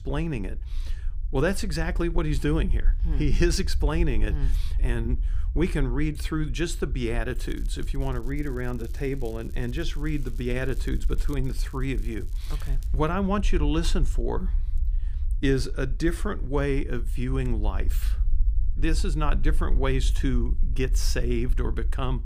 it. Well, that's exactly what he's doing here. Hmm. He is explaining it. Hmm. And we can read through just the Beatitudes if you want to read around the table and, and just read the Beatitudes between the three of you. Okay. What I want you to listen for is a different way of viewing life this is not different ways to get saved or become